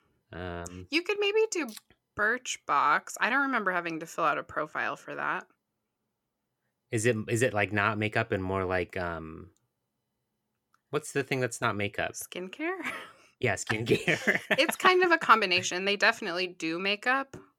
you could maybe do birchbox i don't remember having to fill out a profile for that is it is it like not makeup and more like um what's the thing that's not makeup skincare yeah skincare it's kind of a combination they definitely do makeup